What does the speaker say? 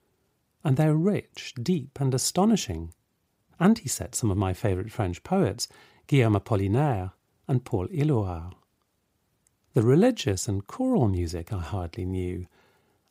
And they're rich, deep, and astonishing. And he set some of my favourite French poets, Guillaume Apollinaire and Paul Illouard. The religious and choral music I hardly knew,